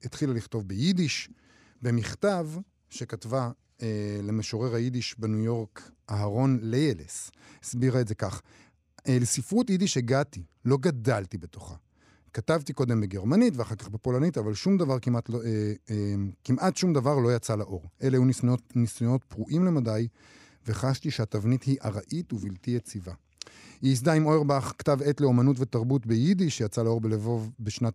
התחילה לכתוב ביידיש. במכתב שכתבה אה, למשורר היידיש בניו יורק, אהרון ליילס, הסבירה את זה כך: לספרות יידיש הגעתי, לא גדלתי בתוכה. כתבתי קודם בגרמנית ואחר כך בפולנית, אבל שום דבר כמעט לא, אה, אה, כמעט שום דבר לא יצא לאור. אלה היו ניסיונות פרועים למדי. וחשתי שהתבנית היא ארעית ובלתי יציבה. היא יסדה עם אוירבך כתב עת לאומנות ותרבות ביידיש, שיצא לאור בלבוב